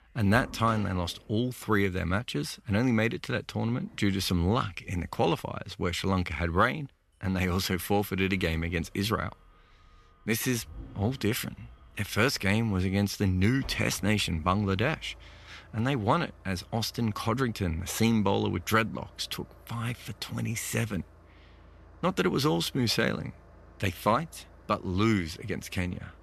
And that time they lost all three of their matches and only made it to that tournament due to some luck in the qualifiers where Sri Lanka had reign and they also forfeited a game against Israel. This is all different. Their first game was against the new Test nation, Bangladesh, and they won it as Austin Codrington, the seam bowler with dreadlocks, took five for twenty-seven. Not that it was all smooth sailing; they fight but lose against Kenya,